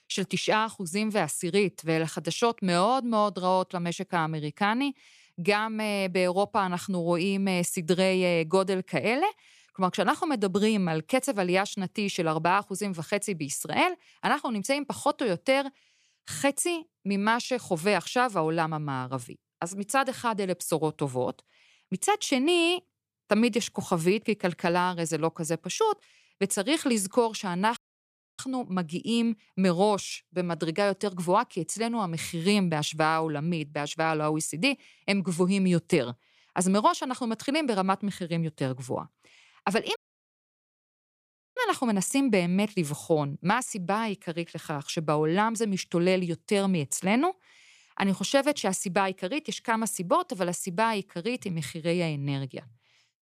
של תשעה אחוזים ועשירית, ואלה חדשות מאוד מאוד רעות למשק האמריקני. גם באירופה אנחנו רואים סדרי גודל כאלה. כלומר, כשאנחנו מדברים על קצב עלייה שנתי של ארבעה אחוזים וחצי בישראל, אנחנו נמצאים פחות או יותר חצי ממה שחווה עכשיו העולם המערבי. אז מצד אחד אלה בשורות טובות, מצד שני, תמיד יש כוכבית, כי כלכלה הרי זה לא כזה פשוט, וצריך לזכור שאנחנו מגיעים מראש במדרגה יותר גבוהה, כי אצלנו המחירים בהשוואה העולמית, בהשוואה ל-OECD, הם גבוהים יותר. אז מראש אנחנו מתחילים ברמת מחירים יותר גבוהה. אבל אם אנחנו מנסים באמת לבחון מה הסיבה העיקרית לכך שבעולם זה משתולל יותר מאצלנו, אני חושבת שהסיבה העיקרית, יש כמה סיבות, אבל הסיבה העיקרית היא מחירי האנרגיה.